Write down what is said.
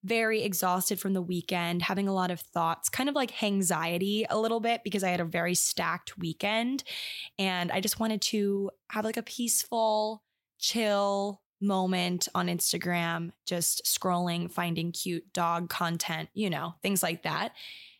very exhausted from the weekend having a lot of thoughts kind of like anxiety a little bit because i had a very stacked weekend and i just wanted to have like a peaceful chill moment on instagram just scrolling finding cute dog content you know things like that